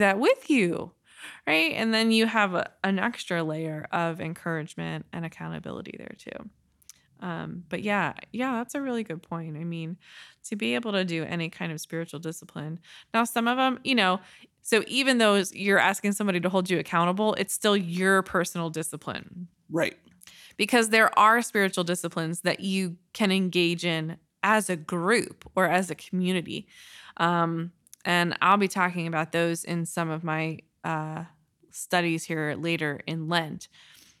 that with you. Right. And then you have a, an extra layer of encouragement and accountability there too. Um, but yeah, yeah, that's a really good point. I mean, to be able to do any kind of spiritual discipline. Now, some of them, you know, so even though you're asking somebody to hold you accountable, it's still your personal discipline. Right. Because there are spiritual disciplines that you can engage in as a group or as a community. Um, and I'll be talking about those in some of my uh studies here later in Lent,